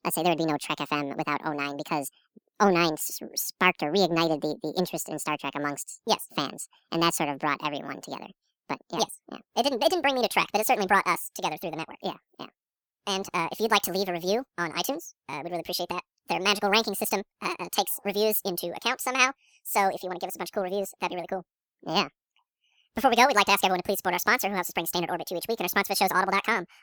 let's say there would be no Trek FM without 09 because 09 s- sparked or reignited the the interest in Star Trek amongst yes fans, and that sort of brought everyone together but yeah yes yeah it didn't it didn't bring me to track but it certainly brought us together through the network yeah yeah and uh if you'd like to leave a review on iTunes uh we'd really appreciate that their magical ranking system uh, uh takes reviews into account somehow so if you want to give us a bunch of cool reviews that'd be really cool yeah before we go, we'd like to ask everyone to please support our sponsor, who helps us bring Standard Orbit to you each week, and our sponsor for the show is Audible.com.